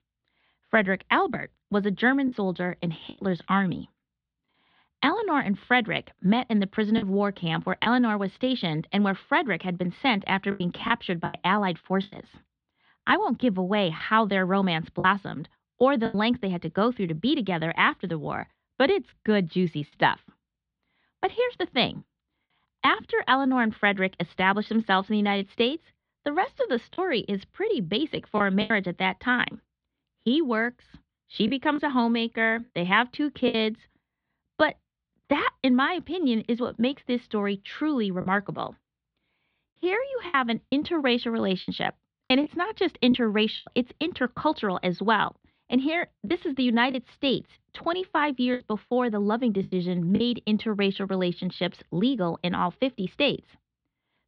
Frederick Albert was a German soldier in Hitler's army eleanor and frederick met in the prison of war camp where eleanor was stationed and where frederick had been sent after being captured by allied forces i won't give away how their romance blossomed or the lengths they had to go through to be together after the war but it's good juicy stuff but here's the thing after eleanor and frederick established themselves in the united states the rest of the story is pretty basic for a marriage at that time he works she becomes a homemaker they have two kids. That, in my opinion, is what makes this story truly remarkable. Here you have an interracial relationship, and it's not just interracial, it's intercultural as well. And here, this is the United States, 25 years before the loving decision made interracial relationships legal in all 50 states.